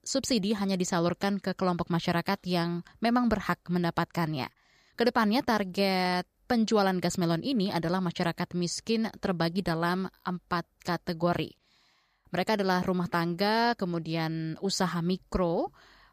subsidi hanya disalurkan ke kelompok masyarakat yang memang berhak mendapatkannya. Kedepannya target penjualan gas melon ini adalah masyarakat miskin terbagi dalam empat kategori. Mereka adalah rumah tangga, kemudian usaha mikro,